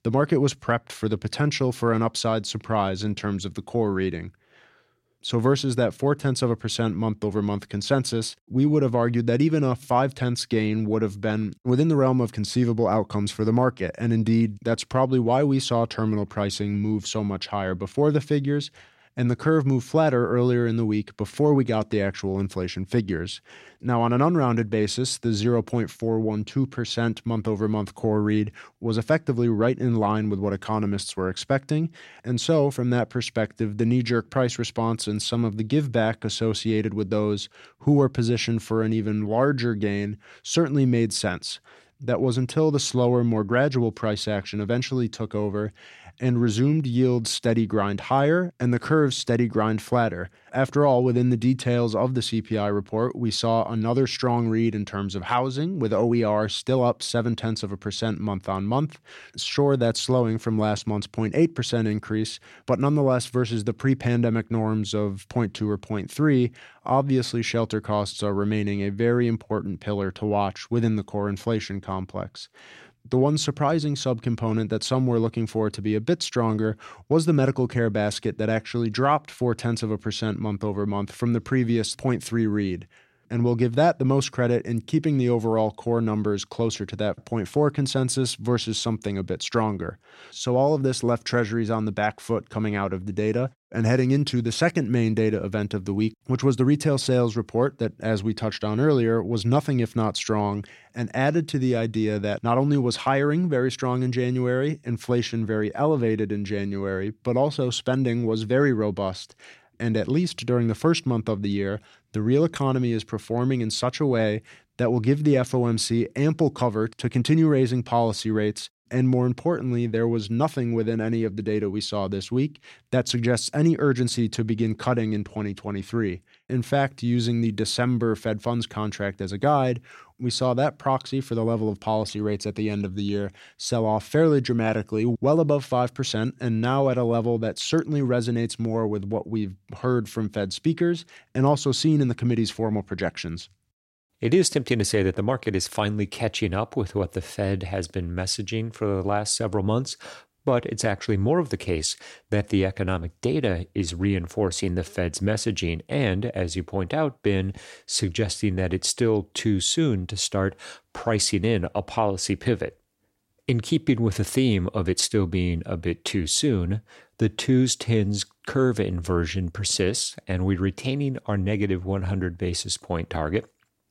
the market was prepped for the potential for an upside surprise in terms of the core rating. So, versus that four tenths of a percent month over month consensus, we would have argued that even a five tenths gain would have been within the realm of conceivable outcomes for the market. And indeed, that's probably why we saw terminal pricing move so much higher before the figures. And the curve moved flatter earlier in the week before we got the actual inflation figures. Now, on an unrounded basis, the 0.412% month over month core read was effectively right in line with what economists were expecting. And so, from that perspective, the knee jerk price response and some of the give back associated with those who were positioned for an even larger gain certainly made sense. That was until the slower, more gradual price action eventually took over and resumed yield steady grind higher and the curve steady grind flatter. After all, within the details of the CPI report, we saw another strong read in terms of housing, with OER still up 7 tenths of a percent month on month. Sure, that's slowing from last month's 0.8% increase, but nonetheless, versus the pre pandemic norms of 0.2 or 0.3, obviously shelter costs are remaining a very important pillar to watch within the core inflation complex the one surprising subcomponent that some were looking for to be a bit stronger was the medical care basket that actually dropped 4 tenths of a percent month over month from the previous 0.3 read and we'll give that the most credit in keeping the overall core numbers closer to that 0.4 consensus versus something a bit stronger. So, all of this left Treasuries on the back foot coming out of the data and heading into the second main data event of the week, which was the retail sales report. That, as we touched on earlier, was nothing if not strong and added to the idea that not only was hiring very strong in January, inflation very elevated in January, but also spending was very robust. And at least during the first month of the year, the real economy is performing in such a way that will give the FOMC ample cover to continue raising policy rates. And more importantly, there was nothing within any of the data we saw this week that suggests any urgency to begin cutting in 2023. In fact, using the December Fed funds contract as a guide, we saw that proxy for the level of policy rates at the end of the year sell off fairly dramatically, well above 5%, and now at a level that certainly resonates more with what we've heard from Fed speakers and also seen in the committee's formal projections. It is tempting to say that the market is finally catching up with what the Fed has been messaging for the last several months, but it's actually more of the case that the economic data is reinforcing the Fed's messaging and, as you point out, Ben, suggesting that it's still too soon to start pricing in a policy pivot. In keeping with the theme of it still being a bit too soon, the twos, tens curve inversion persists and we're retaining our negative 100 basis point target.